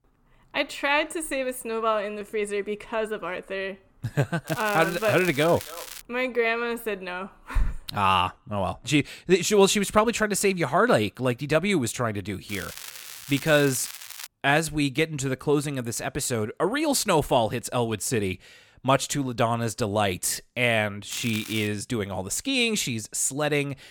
I tried to save a snowball in the freezer because of arthur uh, how, did, how, did how did it go? My grandma said no. Ah, oh well. She, she, well, she was probably trying to save you heartache, like, like D.W. was trying to do here, because as we get into the closing of this episode, a real snowfall hits Elwood City, much to Ladonna's delight, and she is doing all the skiing. She's sledding.